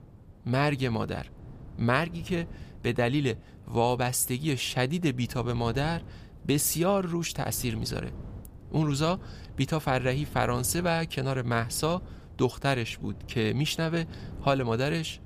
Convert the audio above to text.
مرگ مادر مرگی که به دلیل وابستگی شدید بیتا به مادر بسیار روش تأثیر میذاره اون روزا بیتا فرهی فرانسه و کنار محسا دخترش بود که میشنوه حال مادرش